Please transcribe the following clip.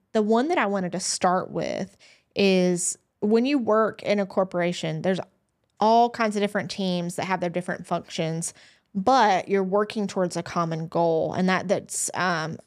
the one that i wanted to start with is when you work in a corporation there's all kinds of different teams that have their different functions but you're working towards a common goal and that that's um